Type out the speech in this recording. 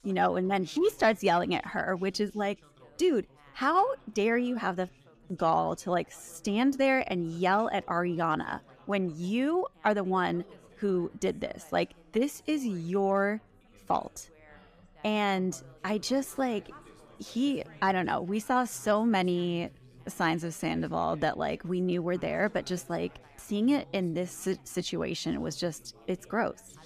You know, and then he starts yelling at her, which is like, dude, how dare you have the f- gall to like stand there and yell at Ariana when you are the one who did this? Like, this is your fault. And I just like, he, I don't know, we saw so many signs of Sandoval that like we knew were there, but just like seeing it in this si- situation was just, it's gross.